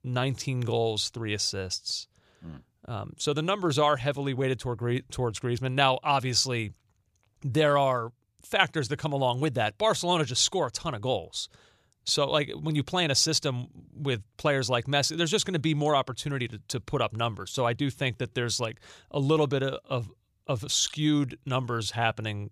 19 goals three assists mm. um, so the numbers are heavily weighted toward, towards griezmann now obviously there are factors that come along with that barcelona just score a ton of goals so like when you play in a system with players like messi there's just going to be more opportunity to, to put up numbers so i do think that there's like a little bit of of, of skewed numbers happening